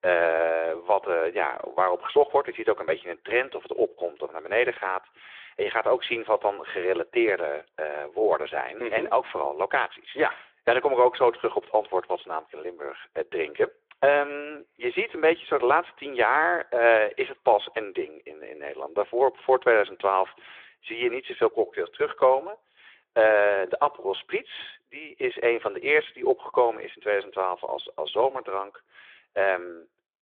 uh, wat, uh, ja, waarop gezocht wordt, je ziet ook een beetje een trend of het opkomt of naar beneden gaat. En je gaat ook zien wat dan gerelateerde uh, woorden zijn mm-hmm. en ook vooral locaties. Ja, en ja, dan kom ik ook zo terug op het antwoord wat ze namelijk in Limburg uh, drinken. Um, je ziet een beetje zo de laatste tien jaar uh, is het pas een ding in, in Nederland. Daarvoor, voor 2012, zie je niet zoveel cocktails terugkomen. Uh, de Aperol Spritz, die is een van de eerste die opgekomen is in 2012 als, als zomerdrank. Um,